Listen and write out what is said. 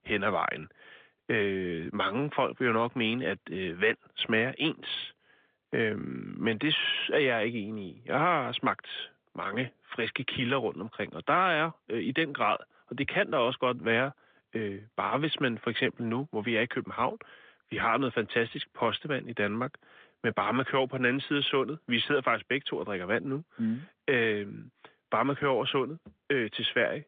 hen ad vejen. Øh, mange folk vil jo nok mene, at øh, vand smager ens, øh, men det er jeg ikke enig i. Jeg har smagt mange friske kilder rundt omkring, og der er øh, i den grad, og det kan der også godt være, Øh, bare hvis man for eksempel nu Hvor vi er i København Vi har noget fantastisk postevand i Danmark Men bare man kører over på den anden side af sundet Vi sidder faktisk begge to og drikker vand nu mm. øh, Bare man kører over sundet øh, Til Sverige